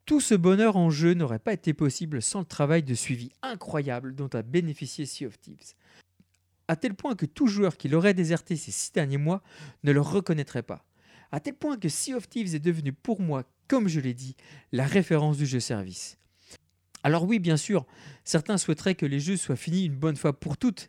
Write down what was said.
Tout ce bonheur en jeu n'aurait pas été possible sans le travail de suivi incroyable dont a bénéficié Sea of Thieves. A tel point que tout joueur qui l'aurait déserté ces six derniers mois ne le reconnaîtrait pas. A tel point que Sea of Thieves est devenu pour moi, comme je l'ai dit, la référence du jeu service. Alors oui bien sûr, certains souhaiteraient que les jeux soient finis une bonne fois pour toutes